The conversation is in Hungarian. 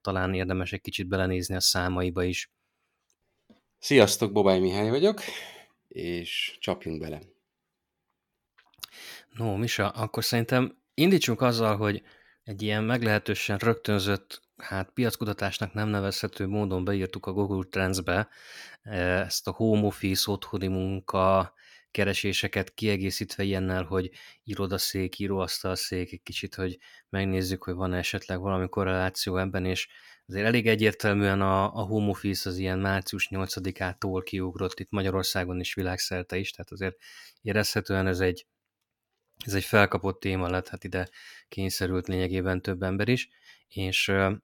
talán érdemes egy kicsit belenézni a számaiba is. Sziasztok, Bobály Mihály vagyok, és csapjunk bele. No, Misa, akkor szerintem indítsunk azzal, hogy egy ilyen meglehetősen rögtönzött, hát piackutatásnak nem nevezhető módon beírtuk a Google Trends-be ezt a home office, munka, kereséseket kiegészítve ilyennel, hogy irodaszék, íróasztalszék, egy kicsit, hogy megnézzük, hogy van -e esetleg valami korreláció ebben, és azért elég egyértelműen a, a home office az ilyen március 8-ától kiugrott itt Magyarországon is világszerte is, tehát azért érezhetően ez egy, ez egy felkapott téma lett, hát ide kényszerült lényegében több ember is, és